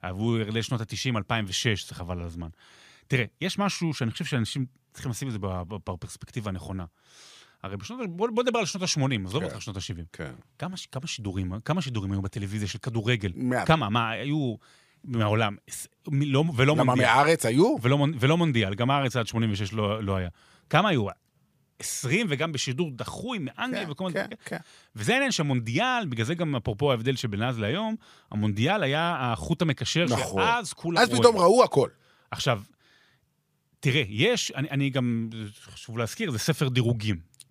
עבור ילדי שנות ה-90, 2006, זה חבל על הזמן. תראה, יש משהו שאני חושב שאנשים צריכים לשים את זה בפרספקטיבה הנכונה. הרי בשנות ה... בוא נדבר על שנות ה-80, עזוב כן. אותך שנות ה-70. כן. כמה, כמה, כמה שידורים היו בטלוויזיה של כדורגל? מעט... כמה, מה היו מהעולם? ולא לא, מונדיאל. למה, מארץ היו? ולא, מונ, ולא מונדיאל, גם הארץ עד 86' לא, לא היה. כמה היו? 20 וגם בשידור דחוי מאנגליה כן, וכל מיני. כן, וכל... כן. וזה העניין שהמונדיאל, בגלל זה גם אפרופו ההבדל שבין אז להיום, המונדיאל היה החוט המקשר, נכון. שאז כולם רואים. אז פתאום הרבה... ראו הכול. עכשיו, תראה, יש, אני, אני גם, חשוב להזכיר, זה ספר דירוגים.